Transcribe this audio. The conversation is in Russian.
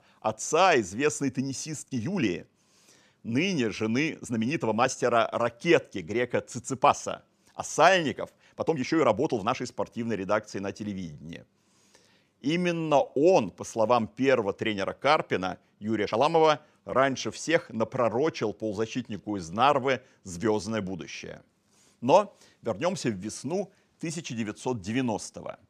отца известной теннисистки Юлии, ныне жены знаменитого мастера ракетки грека Циципаса. А Сальников потом еще и работал в нашей спортивной редакции на телевидении. Именно он, по словам первого тренера Карпина, Юрия Шаламова, раньше всех напророчил полузащитнику из Нарвы звездное будущее. Но Вернемся в весну 1990-го.